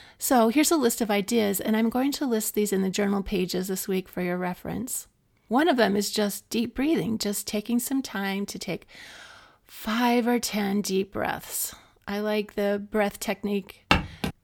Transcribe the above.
So, here's a list of ideas, and I'm going to list these in the journal pages this week for your reference. One of them is just deep breathing, just taking some time to take five or 10 deep breaths. I like the breath technique